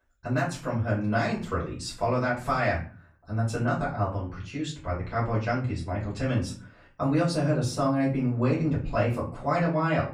And that's from her ninth release, Follow That Fire. And that's another album produced by the Cowboy Junkies Michael Timmins. And we also heard a song I've been waiting to play for quite a while,